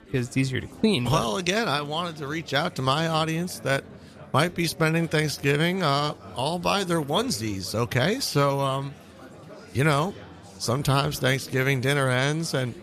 because it's easier to clean. But... well again i wanted to reach out to my audience that might be spending thanksgiving uh, all by their onesies okay so um, you know sometimes thanksgiving dinner ends and